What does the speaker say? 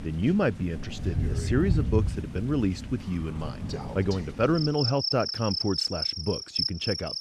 Then you might be interested in a series of books that have been released with you in mind. By going to veteranmentalhealth.com forward slash books, you can check out